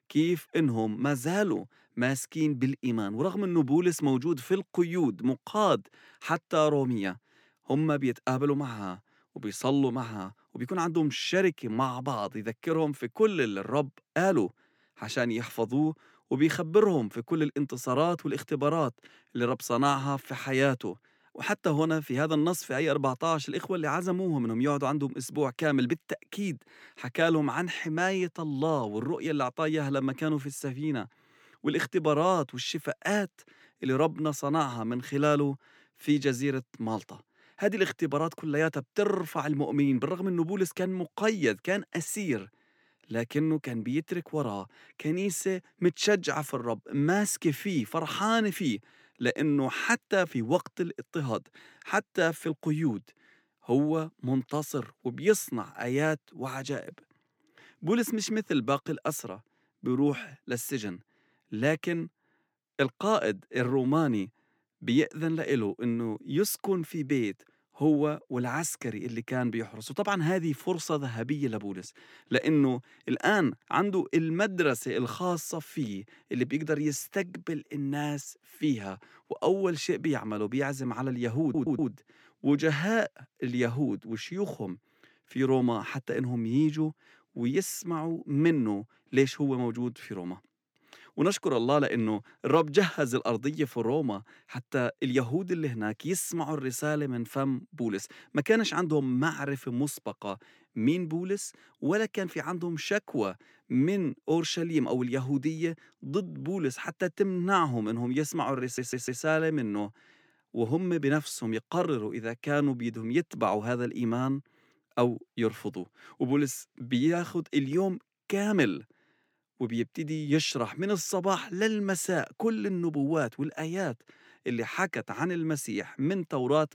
كيف انهم ما زالوا ماسكين بالايمان، ورغم انه بولس موجود في القيود، مقاد حتى روميا، هم بيتقابلوا معها وبيصلوا معها، وبيكون عندهم شركة مع بعض، يذكرهم في كل اللي الرب قاله عشان يحفظوه، وبيخبرهم في كل الانتصارات والاختبارات اللي رب صنعها في حياته. وحتى هنا في هذا النص في اي 14 الاخوه اللي عزموهم انهم يقعدوا عندهم اسبوع كامل بالتاكيد حكى لهم عن حمايه الله والرؤيه اللي اعطاه لما كانوا في السفينه والاختبارات والشفاءات اللي ربنا صنعها من خلاله في جزيره مالطا، هذه الاختبارات كلياتها بترفع المؤمنين بالرغم انه بولس كان مقيد كان اسير لكنه كان بيترك وراه كنيسه متشجعه في الرب ماسكه فيه فرحانه فيه لانه حتى في وقت الاضطهاد حتى في القيود هو منتصر وبيصنع ايات وعجائب بولس مش مثل باقي الاسره بيروح للسجن لكن القائد الروماني بياذن له انه يسكن في بيت هو والعسكري اللي كان بيحرص وطبعاً هذه فرصة ذهبية لبولس لأنه الآن عنده المدرسة الخاصة فيه اللي بيقدر يستقبل الناس فيها وأول شيء بيعمله بيعزم على اليهود وجهاء اليهود وشيوخهم في روما حتى إنهم ييجوا ويسمعوا منه ليش هو موجود في روما. ونشكر الله لانه الرب جهز الارضيه في روما حتى اليهود اللي هناك يسمعوا الرساله من فم بولس ما كانش عندهم معرفه مسبقه من بولس ولا كان في عندهم شكوى من اورشليم او اليهوديه ضد بولس حتى تمنعهم انهم يسمعوا الرساله منه وهم بنفسهم يقرروا اذا كانوا بيدهم يتبعوا هذا الايمان او يرفضوا وبولس بياخذ اليوم كامل وبيبتدي يشرح من الصباح للمساء كل النبوات والآيات اللي حكت عن المسيح من توراة